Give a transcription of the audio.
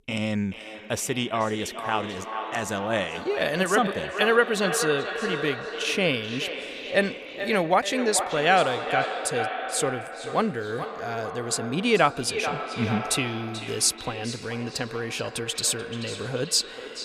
in a city already as crowded as, as L.A. Yeah, and it, rep- something. and it represents a pretty big change. And, you know, watching this play out, I got to sort of wonder. Uh, there was immediate opposition mm-hmm. to this plan to bring the temporary shelters to certain neighborhoods.